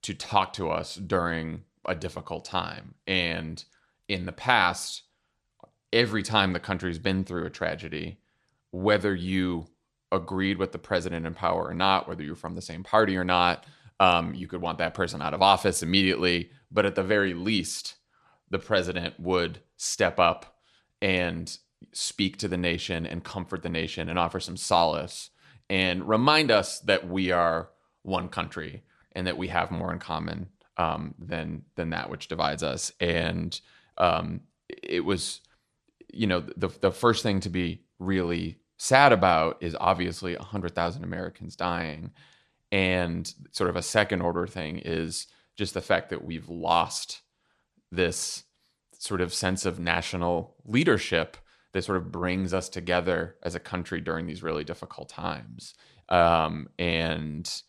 to talk to us during a difficult time. And in the past, every time the country's been through a tragedy, whether you agreed with the president in power or not, whether you're from the same party or not, um, you could want that person out of office immediately, but at the very least, the president would step up and speak to the nation and comfort the nation and offer some solace and remind us that we are one country and that we have more in common um, than, than that, which divides us. And um, it was, you know, the, the first thing to be really sad about is obviously a hundred thousand Americans dying and sort of a second order thing is just the fact that we've lost, this sort of sense of national leadership that sort of brings us together as a country during these really difficult times. Um, and,